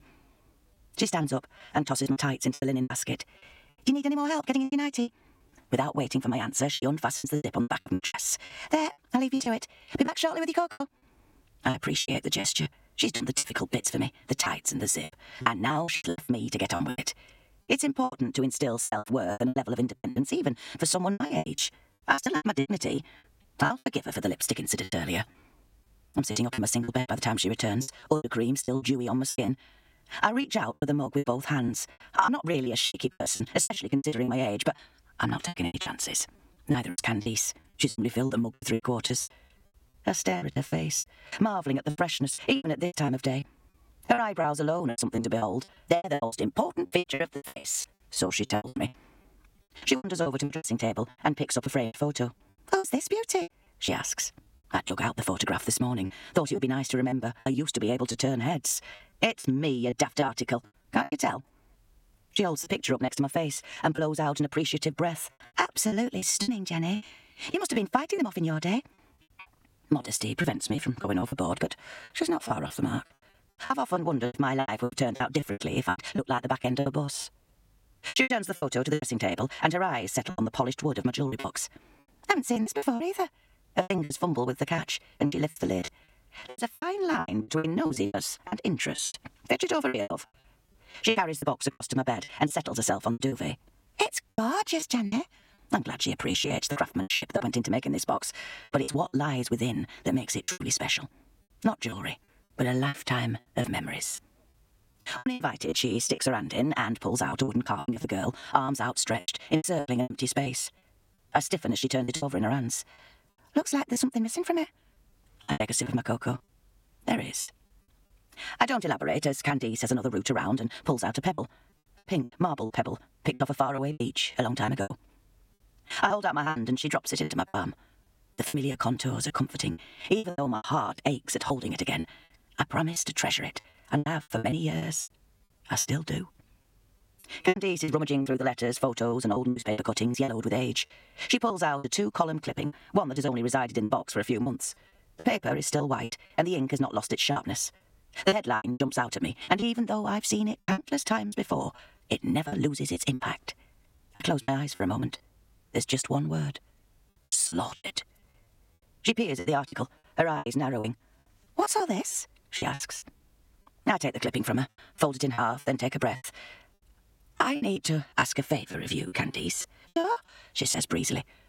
She stands up and tosses my tights into the linen basket. Do you need any more help getting into your nighty? Without waiting for my answer, she unfastens the zip on the back of my dress. There, I'll leave you to it. Be back shortly with your cocoa. I appreciate the gesture. She's done the difficult bits for me, the tights and the zip. And now she's left me to get on with it. It's important to instill self worth and a level of independence, even for someone my age. I still have my dignity. I'll forgive her for the lipstick incident earlier. I'm sitting up in my single bed by the time she returns, udder cream still dewy on my skin. I reach out for the mug with both hands. I'm not really a shaky person, especially considering my age, but I'm not taking any chances. Neither is Candice. She's only filled the mug to three quarters. I stare at her face, marvelling at the freshness, even at this time of day. Her eyebrows alone are something to behold. They're the most important feature of the face. So she tells me she wanders over to my dressing-table and picks up a framed photo. Who's this beauty? she asks. I dug out the photograph this morning. thought it would be nice to remember I used to be able to turn heads. It's me, a daft article. Can't you tell She holds the picture up next to my face and blows out an appreciative breath absolutely stunning jenny you must have been fighting them off in your day modesty prevents me from going overboard but she's not far off the mark i've often wondered if my life would have turned out differently if i'd looked like the back end of a bus. she returns the photo to the dressing table and her eyes settle on the polished wood of my jewelry box I haven't seen this before either. Her fingers fumble with the catch, and she lifts the lid. There's a fine line between nosiness and interest. Fetch it over here, love. She carries the box across to my bed and settles herself on the duvet. It's gorgeous, Janet. I'm glad she appreciates the craftsmanship that went into making this box, but it's what lies within that makes it truly special. Not jewellery. But a lifetime of memories. Uninvited, she sticks her hand in and pulls out a wooden carving of a girl, arms outstretched, encircling an empty space. I stiffen as she turns it over in her hands. Looks like there's something missing from it. I take a sip of my cocoa. There is. I don't elaborate as Candice has another root around and pulls out a pebble a pink, marbled pebble picked off a faraway beach a long time ago. I hold out my hand and she drops it into my palm. The familiar contours are comforting, even though my heart aches at holding it again. I promise to treasure it, and I have for many years. I still do. Candice is rummaging through the letters photos and old newspaper cuttings yellowed with age. She pulls out a two column clipping, one that has only resided in the box for a few months. The paper is still white, and the ink has not lost its sharpness. The headline jumps out at me, and even though I've seen it countless times before, it never loses its impact. I close my eyes for a moment. There's just one word. Slaughtered. She peers at the article, her eyes narrowing. What's all this? she asks. I take the clipping from her, fold it in half, then take a breath. I need to ask a favour of you, Candice. Sure, she says breezily.